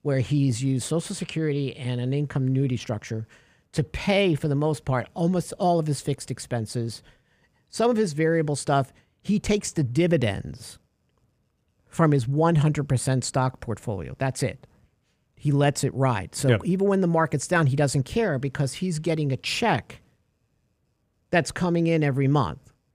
Where he's used social security and an income annuity structure to pay for the most part almost all of his fixed expenses. Some of his variable stuff, he takes the dividends from his 100% stock portfolio. That's it. He lets it ride. So yep. even when the market's down, he doesn't care because he's getting a check that's coming in every month.